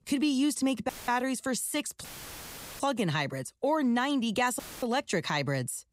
could be used to make batteries for six plug-in hybrids or 90 gas electric hybrids